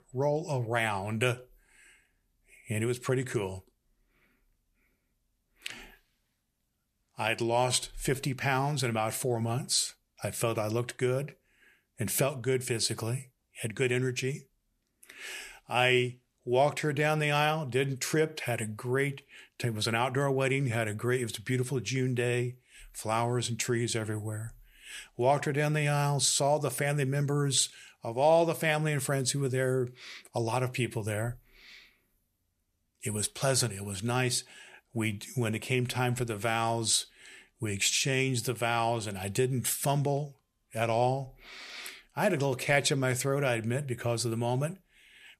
roll around, and it was pretty cool. I'd lost 50 pounds in about four months. I felt I looked good and felt good physically, had good energy. I walked her down the aisle, didn't trip, had a great, it was an outdoor wedding, had a great, it was a beautiful June day. Flowers and trees everywhere. Walked her down the aisle, saw the family members of all the family and friends who were there. A lot of people there. It was pleasant. It was nice. We, when it came time for the vows, we exchanged the vows and I didn't fumble at all. I had a little catch in my throat, I admit, because of the moment.